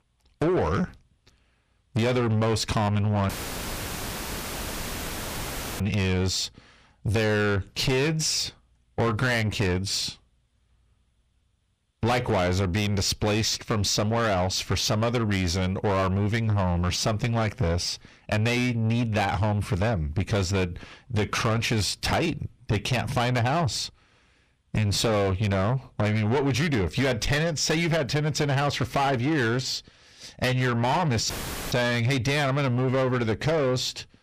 Or the other most common one is their kids or grandkids, likewise, are being displaced from somewhere else for some other reason or are moving home or something like this. And they need that home for them because the, the crunch is tight, they can't find a house. And so, you know, I mean, what would you do if you had tenants? Say you've had tenants in a house for five years, and your mom is saying, Hey, Dan, I'm going to move over to the coast